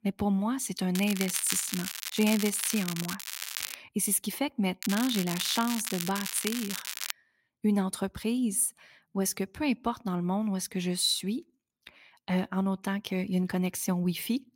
mais pour moi, c'est un investissement. J'ai investi en moi. Et c'est ce qui fait que maintenant, j'ai la chance de bâtir une entreprise ou est-ce que peu importe dans le monde où est-ce que je suis, euh, en autant qu'il y a une connexion Wi-Fi,